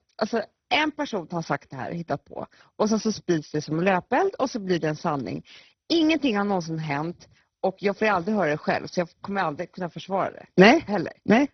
alltså, En person har sagt det här och hittat på och sen så sprids det som en löpeld och så blir det en sanning. Ingenting har någonsin hänt och jag får ju aldrig höra det själv så jag kommer aldrig kunna försvara det Nej. heller. Nej.